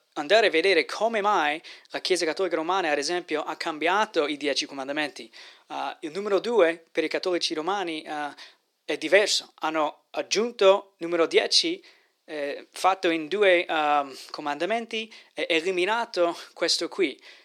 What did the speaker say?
andare a vedere come mai la Chiesa Cattolica Romana, ad esempio, ha cambiato i dieci comandamenti. Uh, il numero due per i Cattolici Romani uh, è diverso. Hanno aggiunto il numero dieci, eh, fatto in due um, comandamenti, e eliminato questo qui.